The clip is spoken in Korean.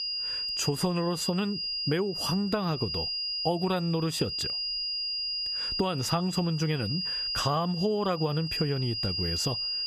조선으로서는 매우 황당하고도 억울한 노릇이었죠. 또한 상소문 중에는 감호라고 하는 표현이 있다고 해서